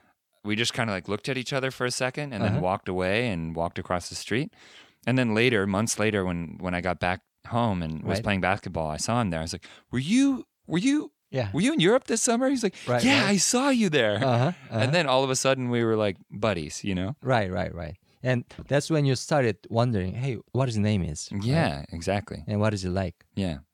we just kind of like looked at each other for a second and uh-huh. then walked away and walked across the street and then later months later when when I got back home and right. was playing basketball I saw him there I was like were you were you yeah. Were you in Europe this summer? He's like, right, Yeah, right. I saw you there. Uh-huh, uh-huh. And then all of a sudden, we were like buddies, you know? Right, right, right. And that's when you started wondering, Hey, what his name is? Yeah, right. exactly. And what is he like? Yeah.